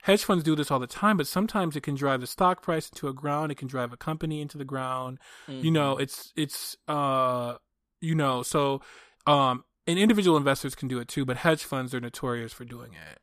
hedge funds do this all the time, but sometimes it can drive the stock price into a ground. It can drive a company into the ground. Mm-hmm. You know, it's, it's, uh, you know, so, um, and individual investors can do it too, but hedge funds are notorious for doing it.